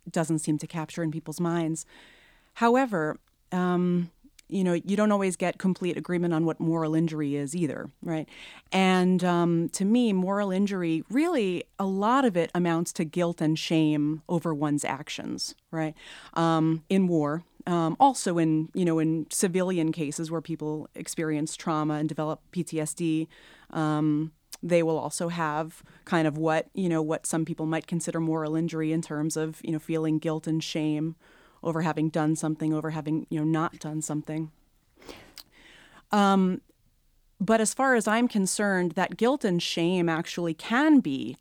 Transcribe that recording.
doesn't seem to capture in people's minds however um, you know you don't always get complete agreement on what moral injury is either right and um, to me moral injury really a lot of it amounts to guilt and shame over one's actions right um, in war um, also, in you know in civilian cases where people experience trauma and develop PTSD, um, they will also have kind of what, you know, what some people might consider moral injury in terms of you know, feeling guilt and shame, over having done something, over having you know not done something. Um, but as far as I'm concerned, that guilt and shame actually can be.